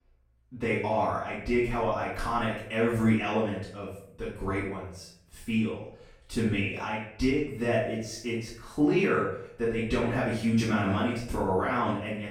they are. I dig how iconic every element of the great ones feel to me. I dig that it's it's clear that they don't have a huge amount of money to throw around and